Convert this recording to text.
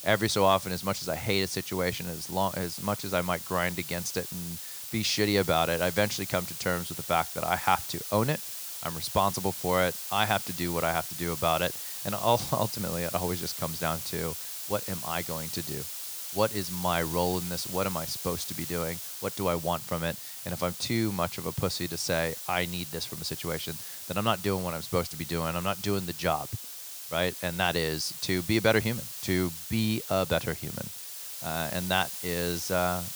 every so often, as much as I hate a situation as long as much as I might grind against it and be shitty about it, I eventually come to terms with the fact that I have to own it. I'm responsible for it. I have to do what I have to do about it. And ultimately, it always just comes down to what am I going to do? What is my role in this? What am I supposed to be doing? What do I want from it? And if I'm too much of a pussy to say I need this from a situation, then I'm not doing what I'm supposed to be doing. I'm not doing the job, right? And that is to be a better human, to be a better human. Uh, and that is